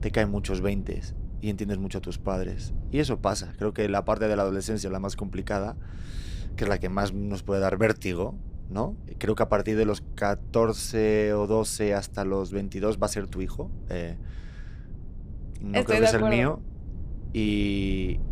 te caen muchos veintes y entiendes mucho a tus padres. Y eso pasa. Creo que la parte de la adolescencia la más complicada, que es la que más nos puede dar vértigo, ¿no? Creo que a partir de los 14 o 12 hasta los 22 va a ser tu hijo. Eh, no Estoy creo que sea el mío. Y